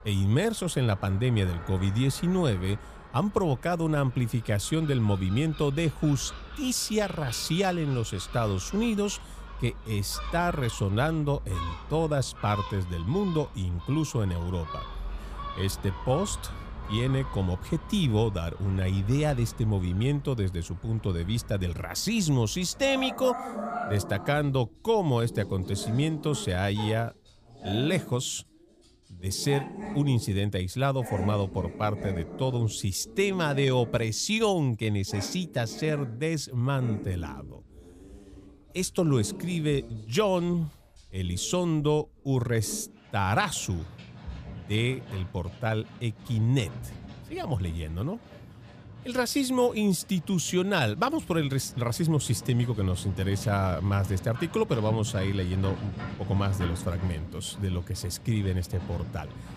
e inmersos en la pandemia del COVID-19, han provocado una amplificación del movimiento de justicia racial en los Estados Unidos que está resonando en todas partes del mundo, incluso en Europa. Este post tiene como objetivo dar una idea de este movimiento desde su punto de vista del racismo sistémico, destacando cómo este acontecimiento se halla lejos de ser un incidente aislado formado por parte de todo un sistema de opresión que necesita ser desmantelado. Esto lo escribe John Elizondo Urrestarazu de el portal Equinet. Sigamos leyendo, ¿no? El racismo institucional. Vamos por el racismo sistémico que nos interesa más de este artículo, pero vamos a ir leyendo un poco más de los fragmentos de lo que se escribe en este portal.